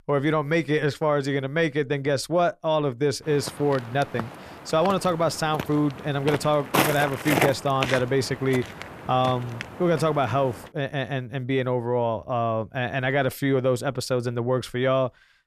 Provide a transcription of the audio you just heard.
or if you don't make it as far as you're gonna make it then guess what all of this is for nothing so i want to talk about sound food and i'm gonna talk i'm gonna have a few guests on that are basically um, we're gonna talk about health and and, and being overall uh, and, and i got a few of those episodes in the works for y'all